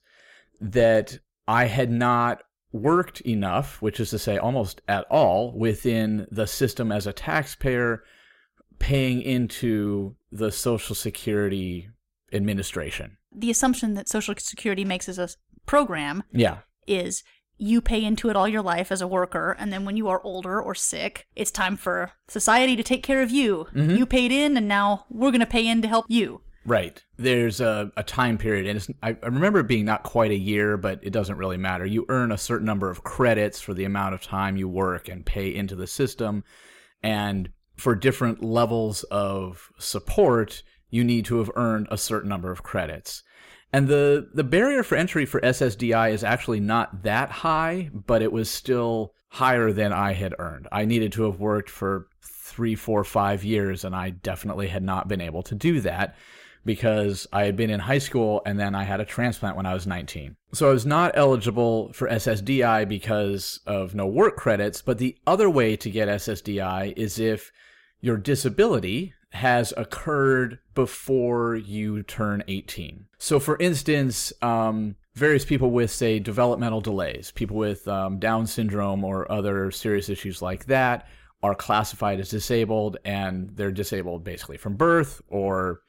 that I had not. Worked enough, which is to say almost at all, within the system as a taxpayer paying into the Social Security administration. The assumption that Social Security makes as a program yeah. is you pay into it all your life as a worker, and then when you are older or sick, it's time for society to take care of you. Mm-hmm. You paid in, and now we're going to pay in to help you. Right, there's a, a time period, and it's, I remember it being not quite a year, but it doesn't really matter. You earn a certain number of credits for the amount of time you work and pay into the system. And for different levels of support, you need to have earned a certain number of credits. And the, the barrier for entry for SSDI is actually not that high, but it was still higher than I had earned. I needed to have worked for three, four, five years, and I definitely had not been able to do that. Because I had been in high school and then I had a transplant when I was 19. So I was not eligible for SSDI because of no work credits. But the other way to get SSDI is if your disability has occurred before you turn 18. So, for instance, um, various people with, say, developmental delays, people with um, Down syndrome or other serious issues like that are classified as disabled and they're disabled basically from birth or.